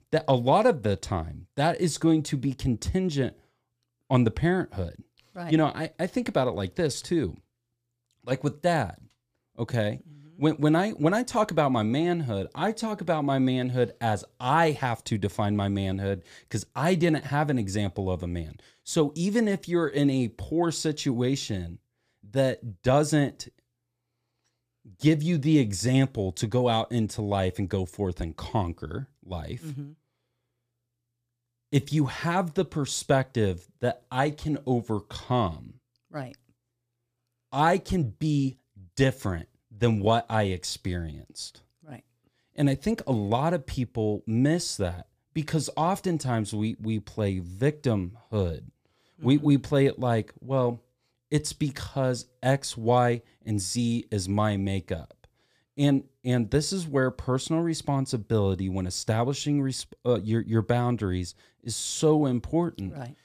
that a lot of the time that is going to be contingent on the parenthood. Right. You know, I, I think about it like this too. Like with dad. Okay. Mm-hmm. When, when I when I talk about my manhood, I talk about my manhood as I have to define my manhood because I didn't have an example of a man. So even if you're in a poor situation that doesn't give you the example to go out into life and go forth and conquer life. Mm-hmm if you have the perspective that i can overcome right i can be different than what i experienced right and i think a lot of people miss that because oftentimes we we play victimhood mm-hmm. we we play it like well it's because x y and z is my makeup and and this is where personal responsibility, when establishing res- uh, your your boundaries, is so important. Right.